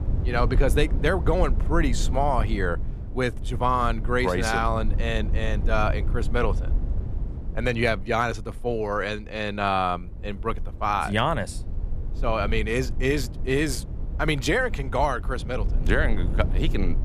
You know, because they they're going pretty small here with Javon, Grayson, Grayson. Allen and and uh, and Chris Middleton. And then you have Giannis at the four and, and um and Brooke at the five. It's Giannis. So I mean is is is I mean, Jaron can guard Chris Middleton. Jaren, he can,